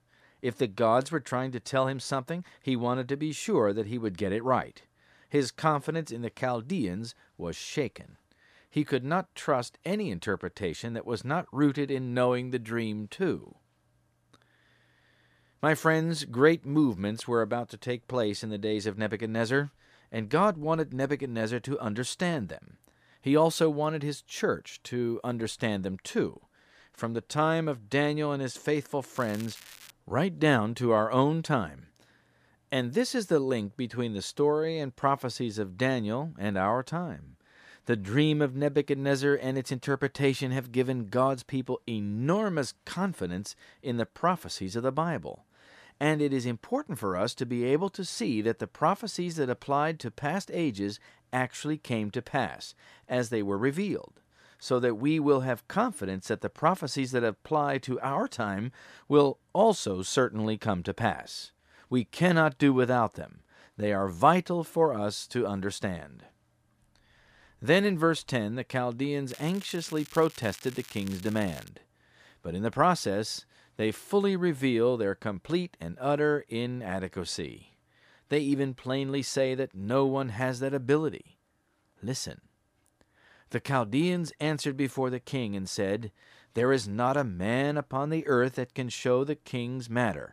if the gods were trying to tell him something he wanted to be sure that he would get it right his confidence in the chaldeans was shaken. He could not trust any interpretation that was not rooted in knowing the dream, too. My friends, great movements were about to take place in the days of Nebuchadnezzar, and God wanted Nebuchadnezzar to understand them. He also wanted his church to understand them, too, from the time of Daniel and his faithful friends right down to our own time. And this is the link between the story and prophecies of Daniel and our time. The dream of Nebuchadnezzar and its interpretation have given God's people enormous confidence in the prophecies of the Bible. And it is important for us to be able to see that the prophecies that applied to past ages actually came to pass as they were revealed, so that we will have confidence that the prophecies that apply to our time will also certainly come to pass. We cannot do without them. They are vital for us to understand. Then in verse 10 the Chaldeans anxiously protested the king's demand, but in the process they fully reveal their complete and utter inadequacy. They even plainly say that no one has that ability. Listen. The Chaldeans answered before the king and said, There is not a man upon the earth that can show the king's matter.